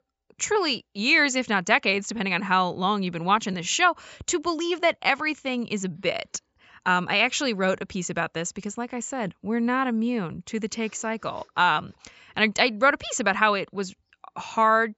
truly years, if not decades, depending on how long you've been watching this show, to believe that everything is a bit. Um, I actually wrote a piece about this because, like I said, we're not immune to the take cycle. Um, and I, I wrote a piece about how it was hard